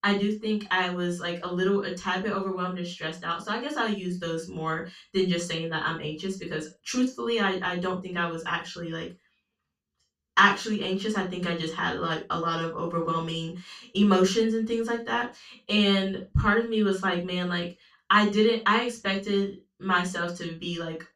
i do think i was like a little a tad bit overwhelmed and stressed out so i guess i'll use those more than just saying that i'm anxious because truthfully i i don't think i was actually like actually anxious i think i just had like a lot of overwhelming emotions and things like that and part of me was like man like i didn't i expected myself to be like